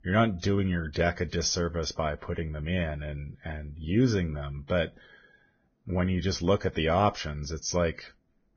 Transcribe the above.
you're not doing your deck a disservice by putting them in and and using them but when you just look at the options it's like